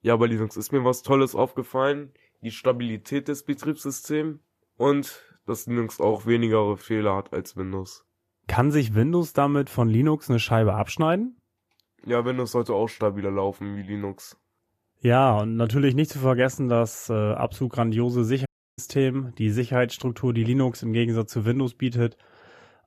Ja, bei Linux ist mir was Tolles aufgefallen. Die Stabilität des Betriebssystems und dass Linux auch weniger Fehler hat als Windows. Kann sich Windows damit von Linux eine Scheibe abschneiden? Ja, Windows sollte auch stabiler laufen wie Linux. Ja, und natürlich nicht zu vergessen, das äh, absolut grandiose Sicherheitssystem, die Sicherheitsstruktur, die Linux im Gegensatz zu Windows bietet,